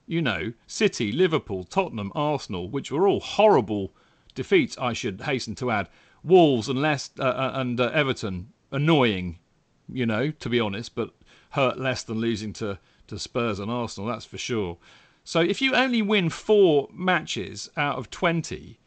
you know. city, liverpool, tottenham, arsenal, which were all horrible defeats, i should hasten to add. wolves and, leicester, uh, and uh, everton annoying, you know, to be honest, but hurt less than losing to, to spurs and arsenal, that's for sure. so if you only win four matches out of 20